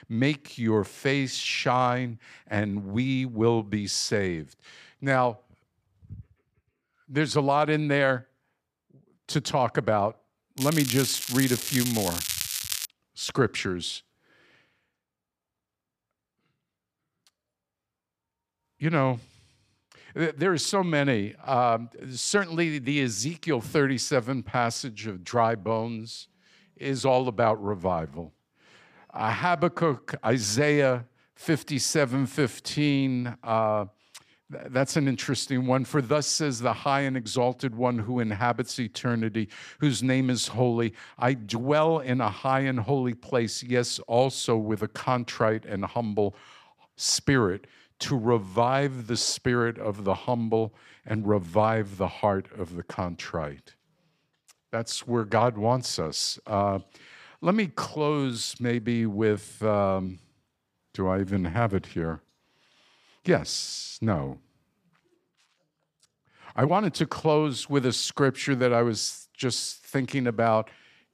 make your face shine, and we will be saved. Now, there's a lot in there to talk about. Let me just read a few more scriptures. You know, there are so many. Uh, certainly, the Ezekiel 37 passage of dry bones is all about revival. Uh, Habakkuk, Isaiah 57 15, uh, that's an interesting one. For thus says the high and exalted one who inhabits eternity, whose name is holy I dwell in a high and holy place, yes, also with a contrite and humble spirit. To revive the spirit of the humble and revive the heart of the contrite. That's where God wants us. Uh, let me close maybe with um, do I even have it here? Yes, no. I wanted to close with a scripture that I was just thinking about